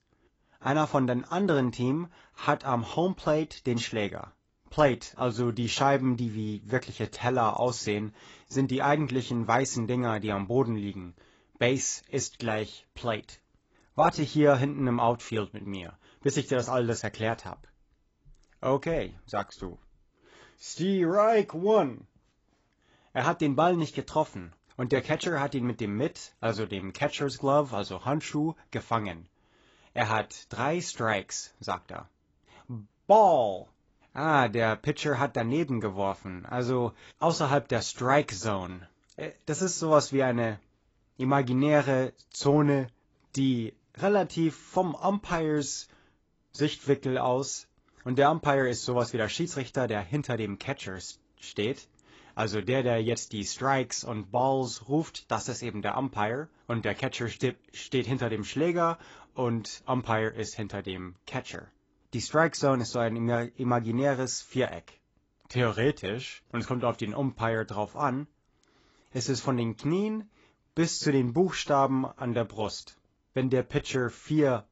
Einer von den anderen Team hat am Homeplate den Schläger. Plate, also die Scheiben, die wie wirkliche Teller aussehen, sind die eigentlichen weißen Dinger, die am Boden liegen. Base ist gleich Plate. Warte hier hinten im Outfield mit mir, bis ich dir das alles erklärt habe. Okay, sagst du. Strike one! Er hat den Ball nicht getroffen. Und der Catcher hat ihn mit dem mit, also dem Catcher's Glove, also Handschuh, gefangen. Er hat drei Strikes, sagt er. Ball! Ah, der Pitcher hat daneben geworfen, also außerhalb der Strike Zone. Das ist sowas wie eine imaginäre Zone, die relativ vom Umpires Sichtwickel aus und der Umpire ist sowas wie der Schiedsrichter, der hinter dem Catcher steht. Also, der, der jetzt die Strikes und Balls ruft, das ist eben der Umpire. Und der Catcher steht hinter dem Schläger und Umpire ist hinter dem Catcher. Die Strike Zone ist so ein imaginäres Viereck. Theoretisch, und es kommt auf den Umpire drauf an, ist es von den Knien bis zu den Buchstaben an der Brust. Wenn der Pitcher vier